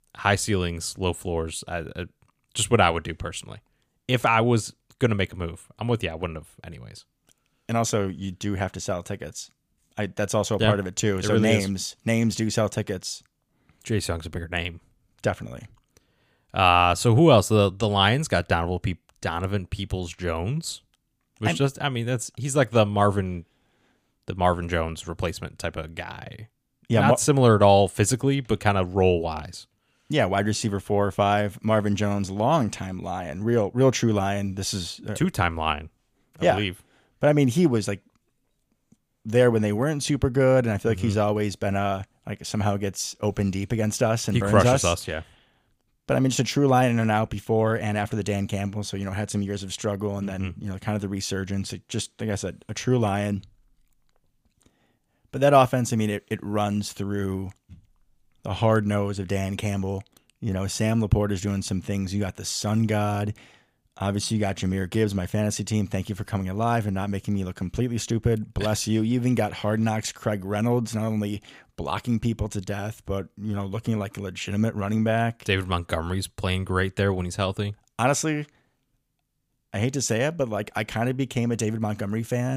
high ceilings, low floors, I, I, just what I would do personally. If I was going to make a move, I'm with you. I wouldn't have, anyways. And also, you do have to sell tickets. I That's also a yep. part of it too. It so really names, is. names do sell tickets. J. Song's a bigger name, definitely. Uh so who else? The, the Lions got Donovan, Pe- Donovan Peoples Jones, which I'm, just I mean that's he's like the Marvin, the Marvin Jones replacement type of guy. Yeah, not Ma- similar at all physically, but kind of role wise. Yeah, wide receiver four or five. Marvin Jones, long-time Lion, real real true Lion. This is uh, two time Lion, I yeah. believe. But I mean, he was like there when they weren't super good, and I feel like Mm -hmm. he's always been a like somehow gets open deep against us and crushes us, us, yeah. But I mean, just a true lion in and out before and after the Dan Campbell. So you know, had some years of struggle, and then Mm -hmm. you know, kind of the resurgence. Just like I said, a true lion. But that offense, I mean, it it runs through the hard nose of Dan Campbell. You know, Sam Laporte is doing some things. You got the Sun God. Obviously, you got Jameer Gibbs, my fantasy team. Thank you for coming alive and not making me look completely stupid. Bless you. You even got Hard Knocks, Craig Reynolds, not only blocking people to death, but, you know, looking like a legitimate running back. David Montgomery's playing great there when he's healthy. Honestly, I hate to say it, but, like, I kind of became a David Montgomery